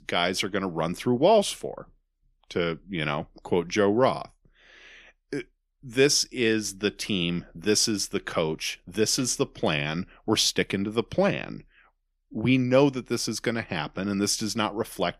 guys are going to run through walls for, to you know. Quote Joe Roth: "This is the team. This is the coach. This is the plan. We're sticking to the plan. We know that this is going to happen, and this does not